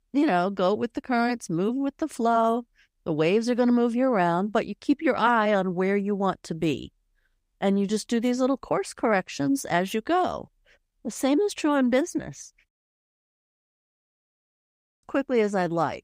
you know, go with the currents, move with the flow. The waves are going to move you around, but you keep your eye on where you want to be. And you just do these little course corrections as you go. The same is true in business. quickly as I'd